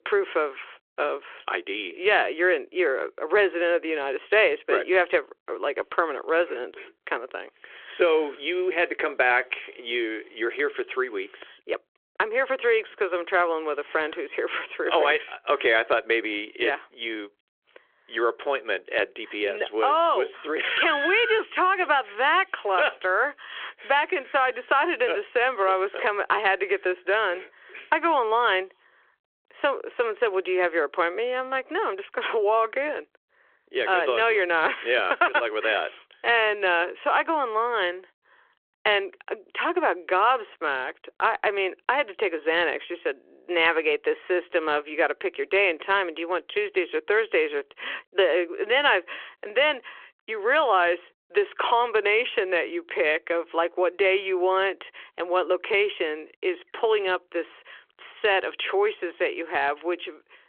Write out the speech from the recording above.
proof of of ID. Yeah, you're in, You're a resident of the United States, but right. you have to have like a permanent residence right. kind of thing. So you had to come back. You you're here for three weeks. Yep, I'm here for three weeks because I'm traveling with a friend who's here for three. Oh, weeks. I, okay. I thought maybe it, yeah. You your appointment at DPS no, was oh, was three. weeks. Just talk about that cluster back in. So, I decided in December I was coming, I had to get this done. I go online, so someone said, well, do you have your appointment? I'm like, No, I'm just gonna walk in. Yeah, good luck uh, No, with, you're not. Yeah, good luck with that. and uh, so I go online and talk about gobsmacked. I, I mean, I had to take a Xanax, she said, navigate this system of you got to pick your day and time, and do you want Tuesdays or Thursdays? Or th- the and then I've and then. You realize this combination that you pick of like what day you want and what location is pulling up this set of choices that you have, which